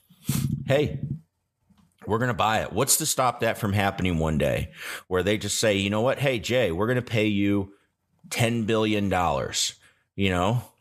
hey we're going to buy it what's to stop that from happening one day where they just say you know what hey jay we're going to pay you $10 billion you know